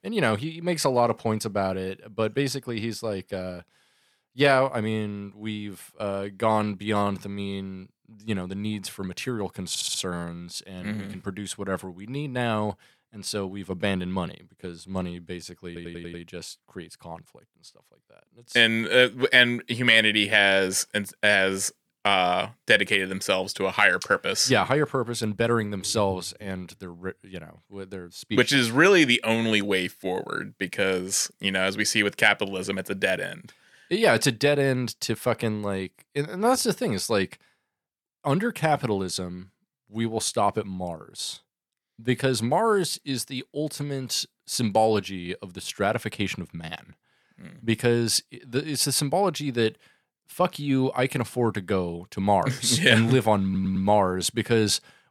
and you know he, he makes a lot of points about it. But basically, he's like, uh, "Yeah, I mean, we've uh, gone beyond the mean. You know, the needs for material concerns, and mm-hmm. we can produce whatever we need now. And so we've abandoned money because money basically just creates conflict and stuff like that." That's- and uh, and humanity has and has uh dedicated themselves to a higher purpose. Yeah, higher purpose and bettering themselves and their, you know, their speech. Which is really the only way forward because, you know, as we see with capitalism, it's a dead end. Yeah, it's a dead end to fucking, like... And that's the thing. It's like, under capitalism, we will stop at Mars. Because Mars is the ultimate symbology of the stratification of man. Because it's a symbology that Fuck you! I can afford to go to Mars yeah. and live on Mars because